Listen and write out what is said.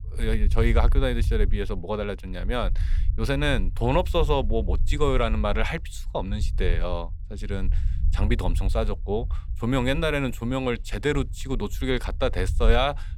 저희가 학교 다닐 때 시절에 비해서 뭐가 달라졌냐면 요새는 돈 없어서 뭐못 찍어요라는 말을 할 수가 없는 시대예요. 사실은 장비도 엄청 싸졌고 조명 옛날에는 조명을 제대로 치고 노출기를 갖다 댔어야